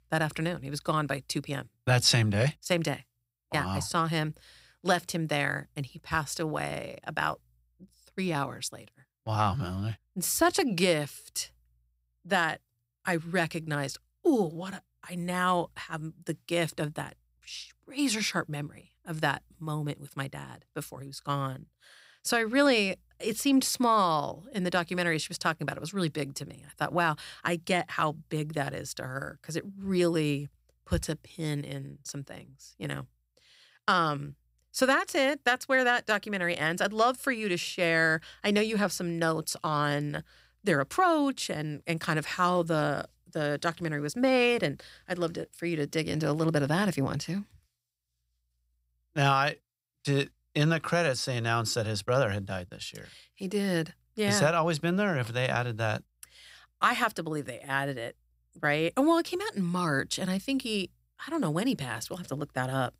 that afternoon. He was gone by 2 p.m. That same day? Same day. Yeah, wow. I saw him, left him there, and he passed away about three hours later. Wow, man. And such a gift that I recognized oh, what a, I now have the gift of that razor sharp memory of that moment with my dad before he was gone. So I really, it seemed small in the documentary she was talking about. It was really big to me. I thought, wow, I get how big that is to her because it really puts a pin in some things, you know? Um, so that's it. That's where that documentary ends. I'd love for you to share. I know you have some notes on their approach and, and kind of how the, the documentary was made. And I'd love to, for you to dig into a little bit of that if you want to. Now, I did, in the credits, they announced that his brother had died this year. He did. Is yeah. Has that always been there? or If they added that? I have to believe they added it. Right. And well, it came out in March and I think he, I don't know when he passed. We'll have to look that up.